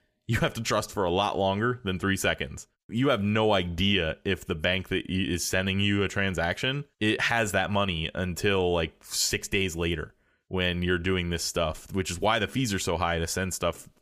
you have to trust for a lot longer than three seconds. you have no idea if the bank that is sending you a transaction, it has that money until like six days later. When you're doing this stuff, which is why the fees are so high to send stuff